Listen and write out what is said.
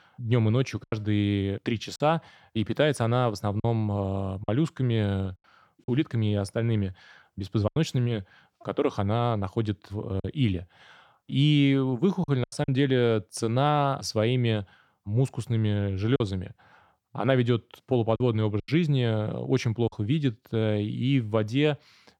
днем и ночью, каждые три часа, и питается она в основном моллюсками, улитками и остальными беспозвоночными, которых она находит в иле. И выхухоль, на самом деле, цена своими мускусными железами. Она ведет полуподводный образ жизни, очень плохо видит и в воде